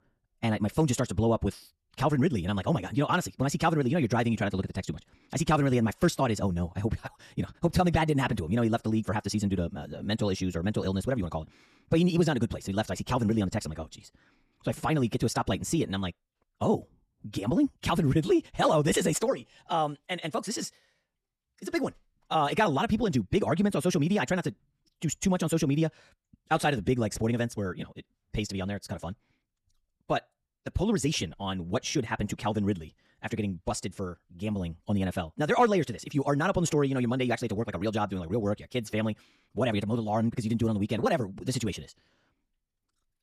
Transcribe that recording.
and I my phone just starts to blow up with Calvin Ridley, and I'm like, "Oh my god!" You know, honestly, when I see Calvin Ridley, you know, you're driving, you try not to look at the text too much. I see Calvin Ridley, and my first thought is, "Oh no! I hope, you know, hope something bad didn't happen to him." You know, he left the league for half the season due to uh, the mental issues or mental illness, whatever you want to call it. But he, he was not in a good place. So He left. So I see Calvin Ridley on the text. I'm like, oh, geez. So I finally get to a stoplight and see it, and I'm like, oh, gambling? Calvin Ridley? Hello, this is a story. Um, and and folks, this is it's a big one. Uh, it got a lot of people into big arguments on social media. I try not to do too much on social media, outside of the big like sporting events where you know it pays to be on there. It's kind of fun. But the polarization on what should happen to Calvin Ridley after getting busted for gambling on the NFL. Now, there are layers to this. If you are not up on the story, you know, your Monday, you actually had to work like a real job, doing like real work. You have kids, family, whatever. You had to mow the lawn because you didn't do it on the weekend, whatever the situation is.